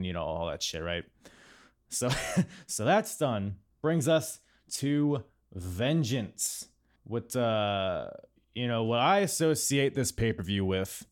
you know, all that shit, right? So, so that's done. Brings us to vengeance what uh, you know what i associate this pay-per-view with